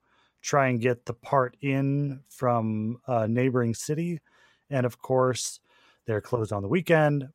try and get the part in from a neighboring city. And of course, they're closed on the weekend, and